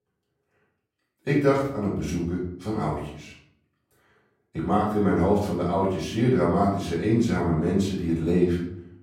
Ik dacht aan het bezoeken van oudjes. Ik maakte in mijn hoofd van de oudjes zeer dramatische, eenzame mensen die het leven,